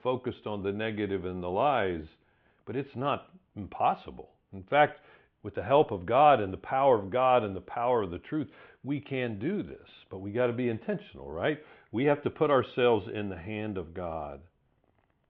focused on the negative and the lies. But it's not impossible. In fact, with the help of God and the power of God and the power of the truth, we can do this. But we got to be intentional, right? We have to put ourselves in the hand of God.